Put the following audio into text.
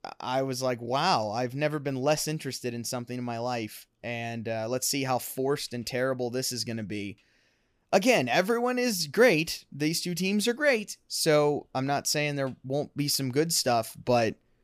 I was like, wow, I've never been less interested in something in my life. And uh, let's see how forced and terrible this is going to be. Again, everyone is great. These two teams are great. So I'm not saying there won't be some good stuff, but